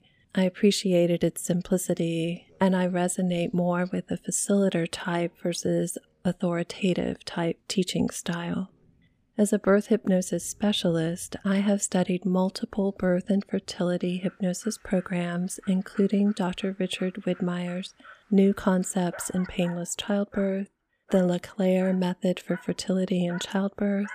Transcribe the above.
I appreciated its simplicity, and I resonate more with the facilitator type versus authoritative type teaching style. As a birth hypnosis specialist, I have studied multiple birth and fertility hypnosis programs, including Dr. Richard Widmeyer's New Concepts in Painless Childbirth, the Leclerc Method for Fertility and